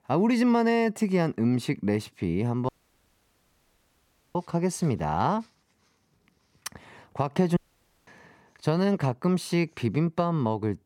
아 우리 집만의 특이한 음식 레시피 한번한 만나보도록 하겠습니다. 곽혜준 저는 가끔씩 비빔밥 먹을